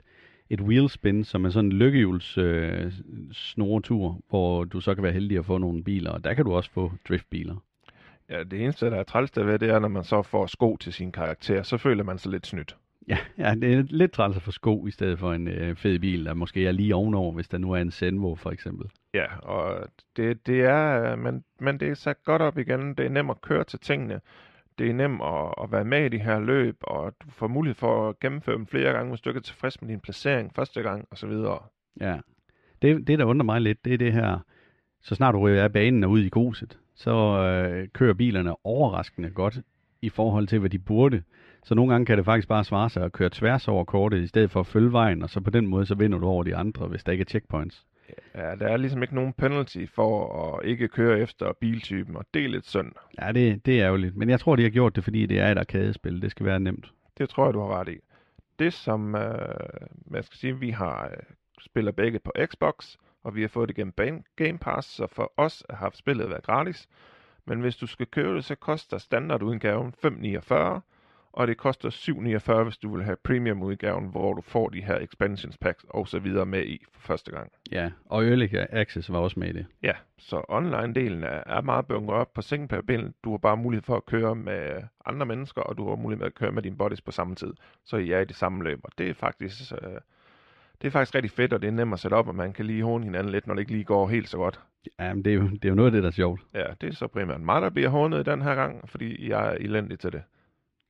et wheelspin, som er sådan en lykkehjuls øh, snortur, hvor du så kan være heldig at få nogle biler, og der kan du også få driftbiler. Ja, det eneste, der er træls ved, det er, når man så får sko til sin karakter, så føler man sig lidt snydt. Ja, ja det er lidt træls at få sko i stedet for en fed bil, der måske er lige ovenover, hvis der nu er en Senvo for eksempel. Ja, og det, det er, men, men det er sat godt op igen. Det er nemt at køre til tingene. Det er nemt at, at, være med i de her løb, og du får mulighed for at gennemføre dem flere gange, hvis du ikke er tilfreds med din placering første gang osv. Ja, det, det der undrer mig lidt, det er det her, så snart du ryger af banen ud i gruset, så øh, kører bilerne overraskende godt i forhold til, hvad de burde. Så nogle gange kan det faktisk bare svare sig at køre tværs over kortet, i stedet for at følge vejen, og så på den måde, så vinder du over de andre, hvis der ikke er checkpoints. Ja, der er ligesom ikke nogen penalty for at ikke køre efter biltypen og dele lidt Ja, det, det er lidt. Men jeg tror, de har gjort det, fordi det er et arkadespil. Det skal være nemt. Det tror jeg, du har ret i. Det som, man øh, skal sige, vi har, spiller begge på Xbox, og vi har fået det gennem Game Pass, så for os har spillet været gratis. Men hvis du skal købe det, så koster standardudgaven 5,49, og det koster 7,49, hvis du vil have premiumudgaven, hvor du får de her expansionspacks packs og så videre med i for første gang. Ja, og Ørlig Access var også med i det. Ja, så online-delen er meget bønget op på single sengepærbindel. Du har bare mulighed for at køre med andre mennesker, og du har mulighed for at køre med din buddies på samme tid, så I er ja, i det samme løb. Og det er faktisk det er faktisk rigtig fedt, og det er nemt at sætte op, og man kan lige håne hinanden lidt, når det ikke lige går helt så godt. Ja, men det, det er jo noget af det, der er sjovt. Ja, det er så primært mig, der bliver hånet den her gang, fordi jeg er elendig til det.